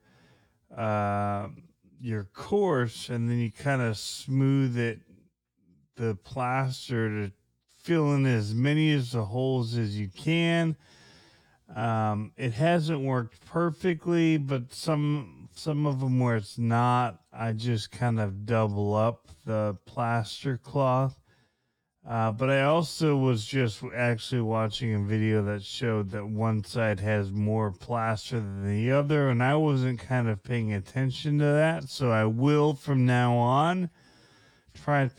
your course, and then you kind of smooth it the plaster to fill in as many of the holes as you can. Um, it hasn't worked perfectly, but some some of them where it's not, I just kind of double up the plaster cloth. Uh, but I also was just actually watching a video that showed that one side has more plaster than the other, and I wasn't kind of paying attention to that, so I will from now on. Try to